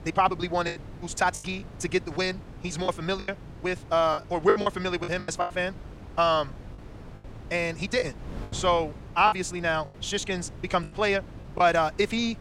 they probably wanted Ustatagi to get the win. He's more familiar with, uh, or we're more familiar with him as fight fan. Um, and he didn't. So obviously now Shishkin becomes a player. But uh, if he